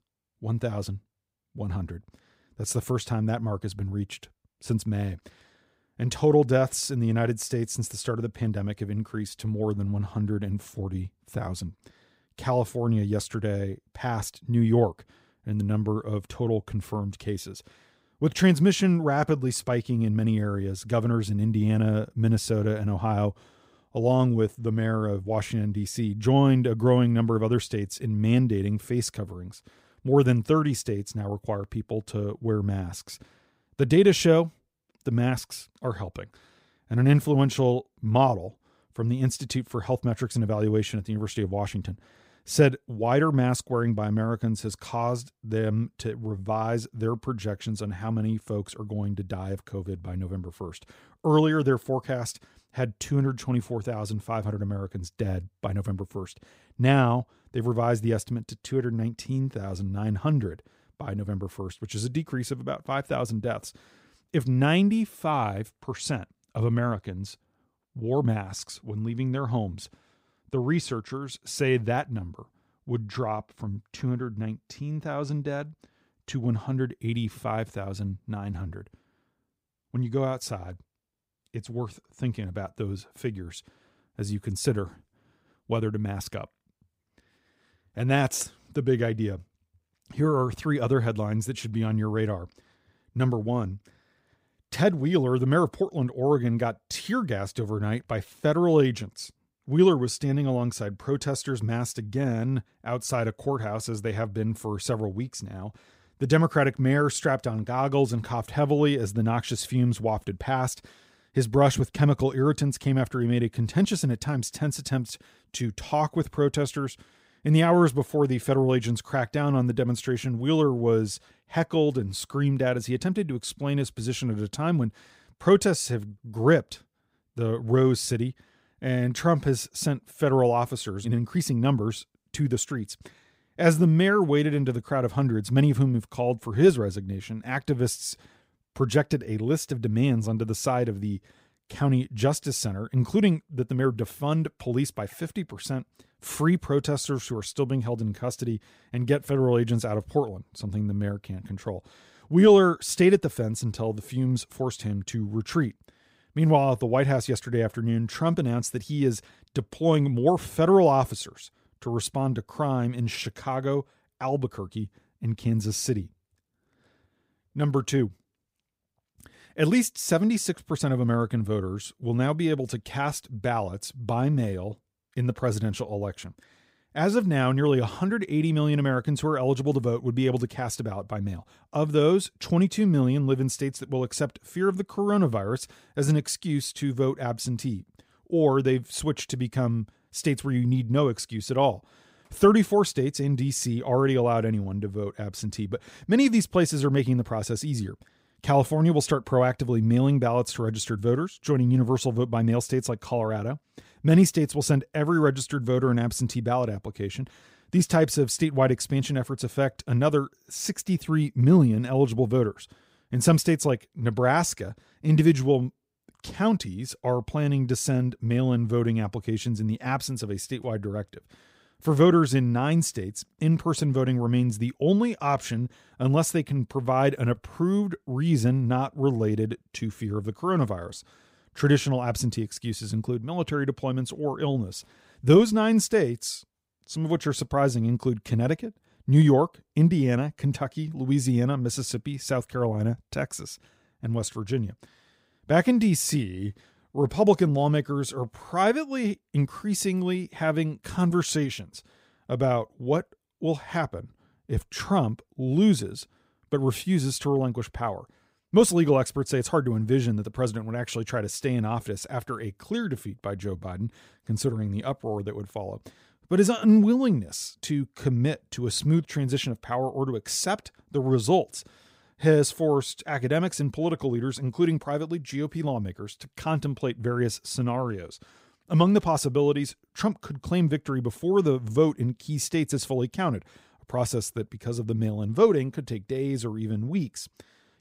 1,100. That's the first time that mark has been reached since May. And total deaths in the United States since the start of the pandemic have increased to more than 140,000. California yesterday passed New York in the number of total confirmed cases. With transmission rapidly spiking in many areas, governors in Indiana, Minnesota, and Ohio, along with the mayor of Washington, D.C., joined a growing number of other states in mandating face coverings. More than 30 states now require people to wear masks. The data show the masks are helping, and an influential model from the Institute for Health Metrics and Evaluation at the University of Washington. Said wider mask wearing by Americans has caused them to revise their projections on how many folks are going to die of COVID by November 1st. Earlier, their forecast had 224,500 Americans dead by November 1st. Now they've revised the estimate to 219,900 by November 1st, which is a decrease of about 5,000 deaths. If 95% of Americans wore masks when leaving their homes, the researchers say that number would drop from 219,000 dead to 185,900. When you go outside, it's worth thinking about those figures as you consider whether to mask up. And that's the big idea. Here are three other headlines that should be on your radar. Number one Ted Wheeler, the mayor of Portland, Oregon, got tear gassed overnight by federal agents. Wheeler was standing alongside protesters, massed again outside a courthouse, as they have been for several weeks now. The Democratic mayor strapped on goggles and coughed heavily as the noxious fumes wafted past. His brush with chemical irritants came after he made a contentious and at times tense attempt to talk with protesters. In the hours before the federal agents cracked down on the demonstration, Wheeler was heckled and screamed at as he attempted to explain his position at a time when protests have gripped the Rose City. And Trump has sent federal officers in increasing numbers to the streets. As the mayor waded into the crowd of hundreds, many of whom have called for his resignation, activists projected a list of demands onto the side of the county justice center, including that the mayor defund police by 50%, free protesters who are still being held in custody, and get federal agents out of Portland, something the mayor can't control. Wheeler stayed at the fence until the fumes forced him to retreat. Meanwhile, at the White House yesterday afternoon, Trump announced that he is deploying more federal officers to respond to crime in Chicago, Albuquerque, and Kansas City. Number two At least 76% of American voters will now be able to cast ballots by mail in the presidential election. As of now, nearly 180 million Americans who are eligible to vote would be able to cast a ballot by mail. Of those, 22 million live in states that will accept fear of the coronavirus as an excuse to vote absentee, or they've switched to become states where you need no excuse at all. 34 states in DC already allowed anyone to vote absentee, but many of these places are making the process easier. California will start proactively mailing ballots to registered voters, joining universal vote by mail states like Colorado. Many states will send every registered voter an absentee ballot application. These types of statewide expansion efforts affect another 63 million eligible voters. In some states, like Nebraska, individual counties are planning to send mail in voting applications in the absence of a statewide directive. For voters in nine states, in person voting remains the only option unless they can provide an approved reason not related to fear of the coronavirus. Traditional absentee excuses include military deployments or illness. Those nine states, some of which are surprising, include Connecticut, New York, Indiana, Kentucky, Louisiana, Mississippi, South Carolina, Texas, and West Virginia. Back in D.C., Republican lawmakers are privately increasingly having conversations about what will happen if Trump loses but refuses to relinquish power. Most legal experts say it's hard to envision that the president would actually try to stay in office after a clear defeat by Joe Biden, considering the uproar that would follow. But his unwillingness to commit to a smooth transition of power or to accept the results has forced academics and political leaders, including privately GOP lawmakers, to contemplate various scenarios. Among the possibilities, Trump could claim victory before the vote in key states is fully counted, a process that, because of the mail in voting, could take days or even weeks.